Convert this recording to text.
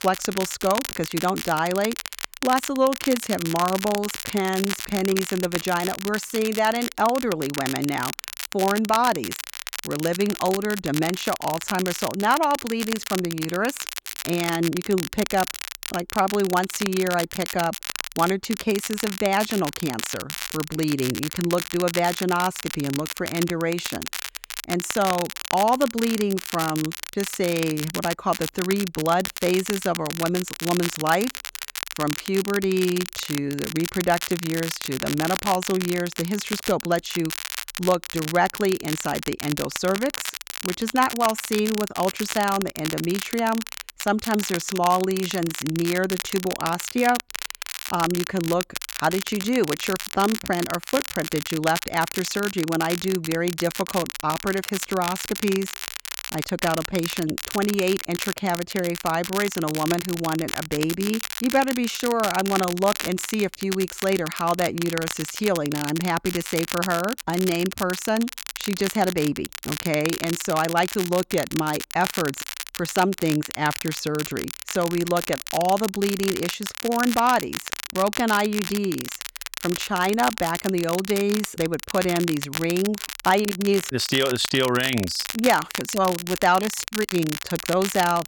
scope because you don't dilate. Lots of little kids have marbles, pens, pennies in the vagina. We're seeing that in elderly women now. Foreign bodies, we're living older, dementia, Alzheimer's. So not all bleedings from the uterus, and you can pick up like probably once a year, I pick up one or two cases of vaginal cancer for bleeding. You can look do a vaginoscopy and look for enduration. And so all the bleeding from, just say what I call the three blood phases of a woman's woman's life, from puberty to the reproductive years to the menopausal years, the hysteroscope lets you look directly inside the endocervix, which is not well seen with ultrasound, the endometrium. Sometimes there's small lesions near the tubal osteo. Um You can look, how did you do? What's your thumbprint or footprint that you left after surgery? When I do very difficult operative hysteroscopies, I took out a patient, 28 intracavitary fibroids, and a woman who wanted a baby. You better be sure I'm gonna look and see a few weeks later how that uterus is healing. And I'm happy to say for her, unnamed person, she just had a baby, okay? And so I like to look at my efforts for some things after surgery. So we look at all the bleeding issues, foreign bodies, broken IUDs. From China back in the old days, they would put in these ring, IEDs. the steel the steel rings. Yeah. So without a string, took those out.